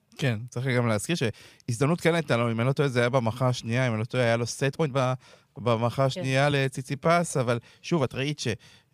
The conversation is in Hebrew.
כן, צריך גם להזכיר שהזדמנות כן הייתה לו, אם אני לא טועה, זה היה במחה השנייה, אם אני לא טועה, היה לו סט פוינט במחה השנייה yes. לציציפס, אבל שוב, את ראית